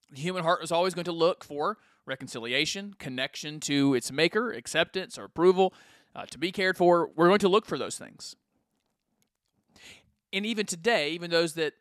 The human heart is always going to look for reconciliation, connection to its maker, acceptance or approval, uh, to be cared for. We're going to look for those things, and even today, even those that